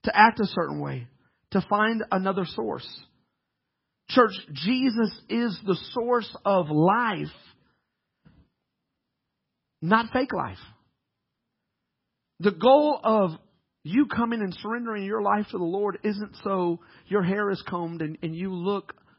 to act a certain way, to find another source. Church, Jesus is the source of life, not fake life. The goal of you coming and surrendering your life to the Lord isn't so. Your hair is combed and, and you look